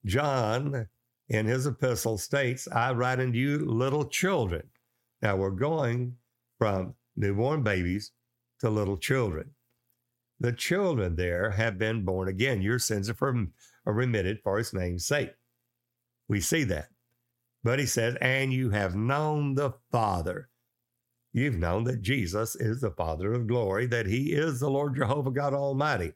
John, in his epistle, states, "I write unto you little children. Now we're going from newborn babies to little children. The children there have been born again. Your sins are, for, are remitted for His name's sake. We see that, but He says, "And you have known the Father. You've known that Jesus is the Father of glory. That He is the Lord Jehovah God Almighty.